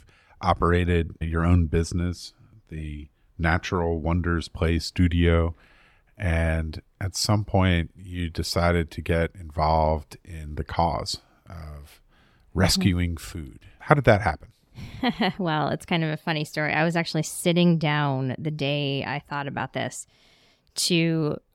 operated your own business, the Natural Wonders Play Studio. And at some point, you decided to get involved in the cause of rescuing food. How did that happen? well, it's kind of a funny story. I was actually sitting down the day I thought about this to